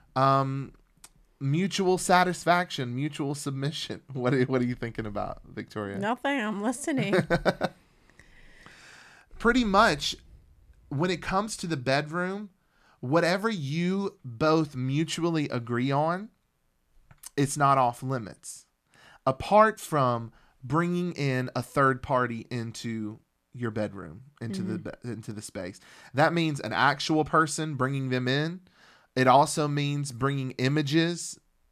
um mutual satisfaction, mutual submission. What are, what are you thinking about, Victoria? Nothing, I'm listening. pretty much when it comes to the bedroom, whatever you both mutually agree on, it's not off limits. Apart from bringing in a third party into your bedroom, into mm-hmm. the into the space, that means an actual person bringing them in. It also means bringing images,